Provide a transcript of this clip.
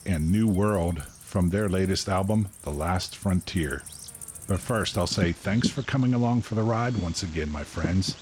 and New World from their latest album, The Last Frontier. But first, I'll say thanks for coming along for the ride once again, my friends.